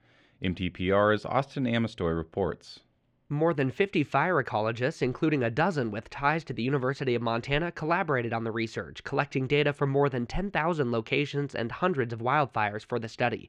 mtpr's austin amistoy reports more than 50 fire ecologists including a dozen with ties to the university of montana collaborated on the research collecting data from more than 10000 locations and hundreds of wildfires for the study